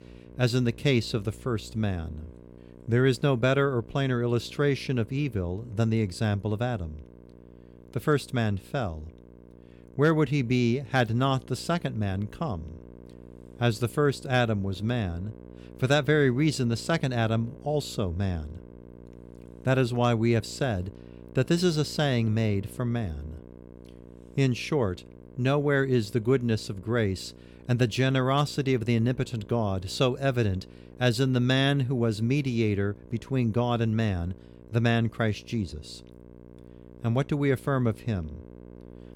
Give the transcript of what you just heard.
as in the case of the first man. There is no better or plainer illustration of evil than the example of Adam. The first man fell. Where would he be had not the second man come? As the first Adam was man, for that very reason the second Adam also man. That is why we have said that this is a saying made for man. In short, nowhere is the goodness of grace and the generosity of the omnipotent God so evident as in the man who was mediator between God and man, the man Christ Jesus. And what do we affirm of him?